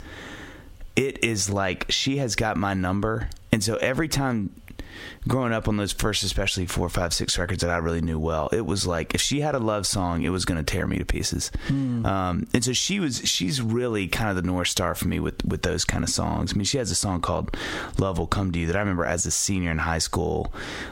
it is like she has got my number. And so every time. Growing up on those first, especially four, five, six records that I really knew well, it was like if she had a love song, it was going to tear me to pieces. Mm. Um, and so she was, she's really kind of the North Star for me with, with those kind of songs. I mean, she has a song called Love Will Come To You that I remember as a senior in high school,